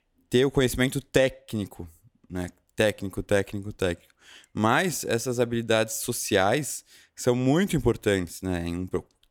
ter o conhecimento técnico, né? Técnico, técnico, técnico. Mas essas habilidades sociais são muito importantes, um né?